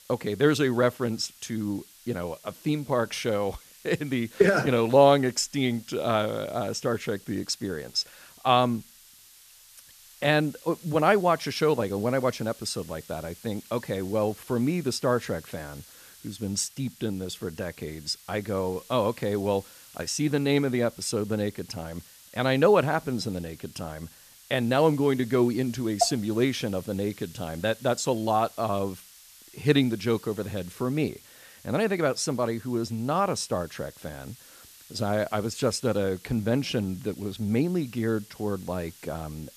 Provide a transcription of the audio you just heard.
Okay, there's a reference to you know a theme park show in the yeah. you know long extinct uh, uh, Star Trek: The Experience. Um, and when I watch a show like when I watch an episode like that, I think, okay, well, for me, the Star Trek fan, who's been steeped in this for decades, I go, oh, okay, well, I see the name of the episode, The Naked Time, and I know what happens in the Naked Time, and now I'm going to go into a simulation of the Naked Time. That that's a lot of hitting the joke over the head for me. And then I think about somebody who is not a Star Trek fan. I, I was just at a convention that was mainly geared toward like um,